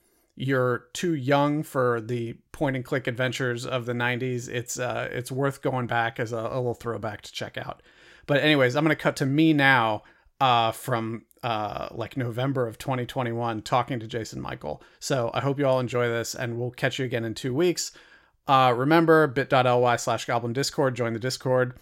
you're too young for the point-and-click adventures of the '90s, it's uh, it's worth going back as a, a little throwback to check out. But anyways, I'm gonna cut to me now uh, from uh, like November of 2021 talking to Jason Michael. So I hope you all enjoy this, and we'll catch you again in two weeks. Uh remember bit.ly slash goblin discord join the discord